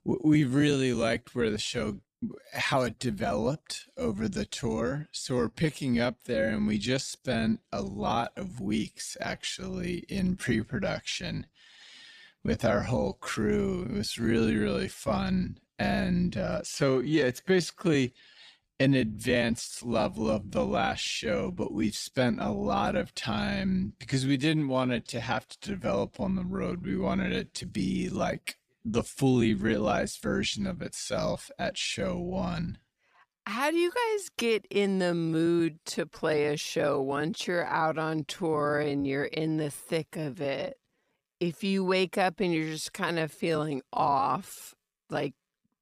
We really liked where the show, how it developed over the tour. So we're picking up there and we just spent a lot of weeks actually in pre production with our whole crew. It was really, really fun. And uh, so, yeah, it's basically an advanced level of the last show, but we've spent a lot of time because we didn't want it to have to develop on the road. We wanted it to be like the fully realized version of itself at show one. How do you guys get in the mood to play a show once you're out on tour and you're in the thick of it? If you wake up and you're just kind of feeling off, like